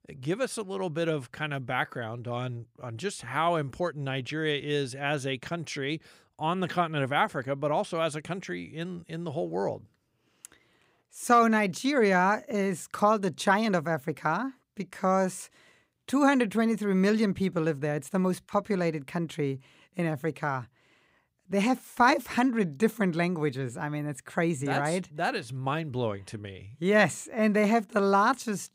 Give us a little bit of kind of background on, on just how important Nigeria is as a country on the continent of Africa, but also as a country in, in the whole world. So, Nigeria is called the giant of Africa because 223 million people live there. It's the most populated country in Africa. They have 500 different languages. I mean, that's crazy, that's, right? That is mind blowing to me. Yes, and they have the largest